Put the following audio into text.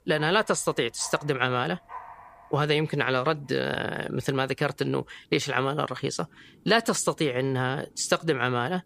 لانها لا تستطيع تستخدم عماله وهذا يمكن على رد مثل ما ذكرت انه ليش العماله الرخيصه؟ لا تستطيع انها تستخدم عماله